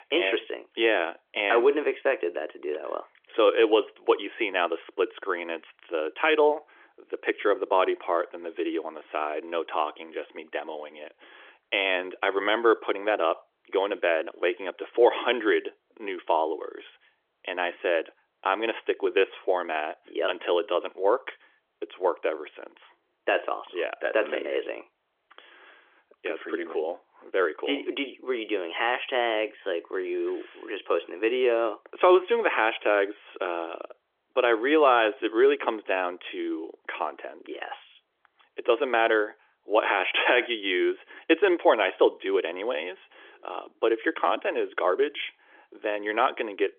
And, Interesting, yeah, and I wouldn't have expected that to do that well. So it was what you see now the split screen it's the title, the picture of the body part, then the video on the side. No talking, just me demoing it. And I remember putting that up, going to bed, waking up to 400 new followers, and I said, I'm gonna stick with this format yep. until it doesn't work. It's worked ever since. That's awesome, yeah, that's, that's amazing. amazing. Yeah, that's pretty cool. Very cool. Did, did, were you doing hashtags? Like, were you just posting the video? So, I was doing the hashtags, uh, but I realized it really comes down to content. Yes. It doesn't matter what hashtag you use, it's important. I still do it anyways. Uh, but if your content is garbage, then you're not going to get